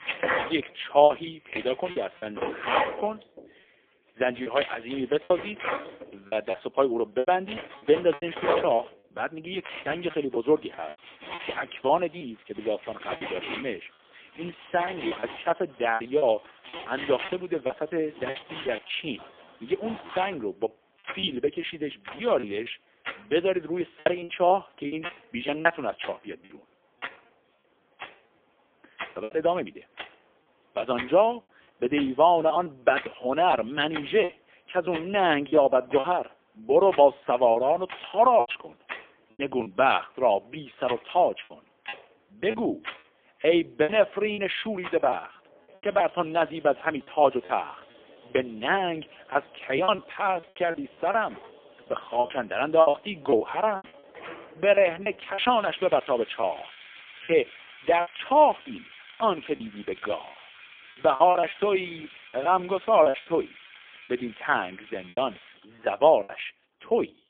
میگی یک چاهی پیدا کن یا اصلا حفر کن زنجیرهای عظیمی بسازید و دست و پای او رو ببندید بندازینش تو چاه بعد میگی یک سنگ خیلی بزرگی هست که اکوان دیو که در داستان قبلی داشتیمش این سنگ رو از کف دریا انداخته بوده وسط دشتی در چین میگه اون سنگ رو با فیل بکشیدش بیاریدش بذارید روی سر این چاه که این بیژن نتونه از چاه بیاد بیرون و بعد ادامه میده و از آنجا به دیوان آن بدهنر منیژه که از اون ننگ یابد گهر، برو با سواران و تاراج کن نگون بخت را بی سر و تاج کن بگوی ای بنفرین شورید بخت که بر تو نزیبت همی تاج و تخت به ننگ از کیان پست کردی سرم به خاکندر انداختی گوهرم به رهنه کشانش ببر تا به چاه که در چاه بین آن که دیدی به گاه بهارش توی غمگسارش توی بدین تنگ زندان زوارش توی